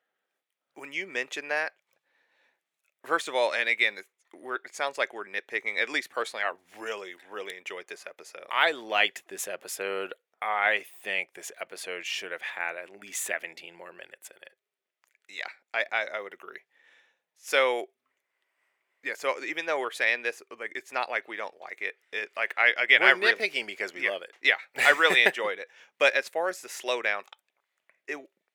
when you mention that, first of all, and again. It's- we're, it sounds like we're nitpicking at least personally i really really enjoyed this episode i liked this episode i think this episode should have had at least 17 more minutes in it yeah i, I, I would agree so yeah so even though we're saying this like it's not like we don't like it it like i again i'm nitpicking really, because we yeah, love it yeah i really enjoyed it but as far as the slowdown it